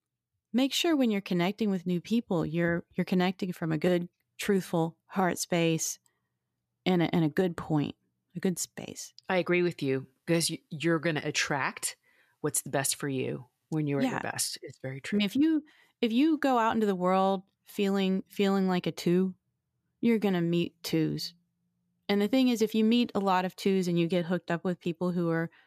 make sure when you're connecting with new people, you're you're connecting from a good, truthful heart space, and a, and a good point, a good space. I agree with you because you're going to attract what's the best for you when you're yeah. your best. It's very true. I mean, if you if you go out into the world feeling feeling like a two, you're going to meet twos. And the thing is, if you meet a lot of twos and you get hooked up with people who are